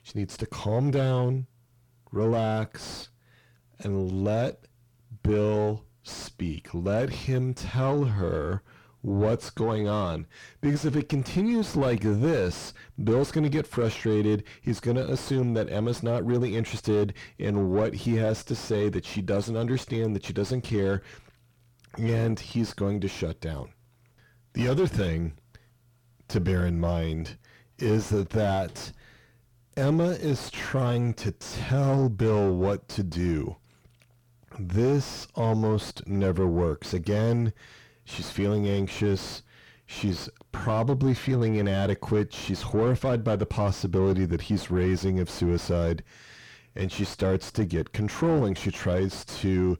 she needs to calm down Relax and let Bill speak. Let him tell her what's going on. Because if it continues like this, Bill's going to get frustrated. He's going to assume that Emma's not really interested in what he has to say, that she doesn't understand, that she doesn't care, and he's going to shut down. The other thing to bear in mind is that. Emma is trying to tell Bill what to do. This almost never works. Again, she's feeling anxious. She's probably feeling inadequate. She's horrified by the possibility that he's raising of suicide. And she starts to get controlling. She tries to